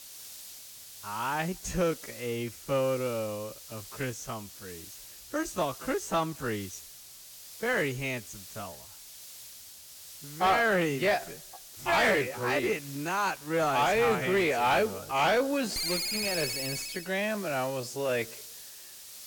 I took a photo of Chris Humphrey's. First of all, Chris Humphrey's. Very handsome fella. Very, uh, yeah, very I, agree. I did not realize. I how agree. I he was. I was looking at his Instagram and I was like,